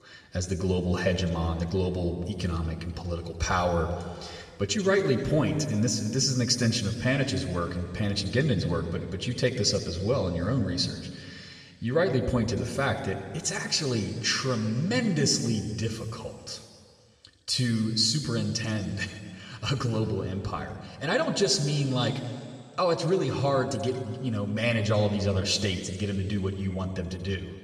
as the global hegemon the global economic and political power but you rightly point and this, this is an extension of panich's work and panich and Gindin's work but, but you take this up as well in your own research you rightly point to the fact that it's actually tremendously difficult to superintend a global empire, and I don't just mean like oh it's really hard to get you know manage all of these other states and get them to do what you want them to do